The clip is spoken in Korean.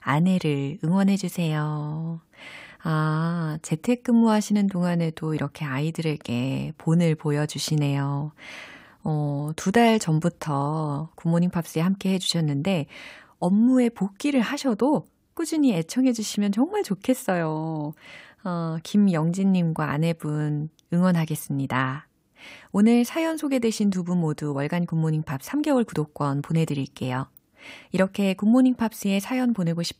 아내를 응원해주세요. 아, 재택근무하시는 동안에도 이렇게 아이들에게 본을 보여주시네요. 어, 두달 전부터 굿모닝팝스에 함께 해주셨는데, 업무에 복귀를 하셔도 꾸준히 애청해주시면 정말 좋겠어요. 어, 김영진님과 아내분 응원하겠습니다. 오늘 사연 소개되신 두분 모두 월간 굿모닝팝 3개월 구독권 보내드릴게요. 이렇게 굿모닝 팝스에 사연 보내고